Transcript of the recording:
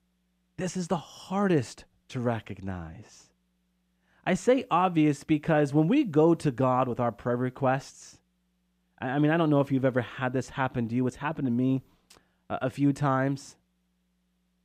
this is the hardest to recognize. I say obvious because when we go to God with our prayer requests, I mean, I don't know if you've ever had this happen to you. It's happened to me a few times